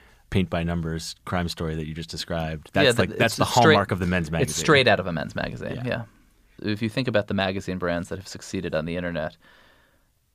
paint-by-numbers crime story that you just described—that's yeah, like that's the straight, hallmark of the men's magazine. It's straight out of a men's magazine. Yeah. yeah. If you think about the magazine brands that have succeeded on the internet,